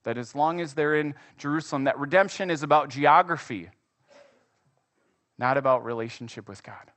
that as long as they're in jerusalem that redemption is about geography not about relationship with god